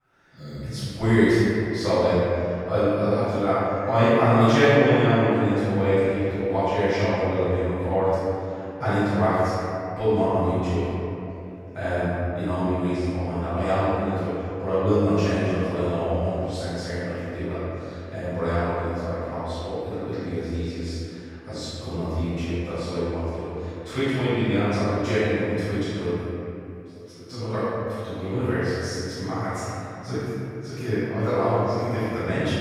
It's weird. So um I'll I'll have to do that. I and I genuinely am looking into a way of people to watch air shows while they're being recorded and interact, but not on YouTube um you know me reasons behind that i am looking into it but i will not change it until i know 100 percent certain i can do that um but i am looking into it, i promise but it'll, it'll be as easy as as coming onto youtube that's the way we want to do it twitch might be the answer but genuinely twitch is like it's, it's another fucking universe it's it's mad yeah. it's like it's like a i don't know it's like a different dimension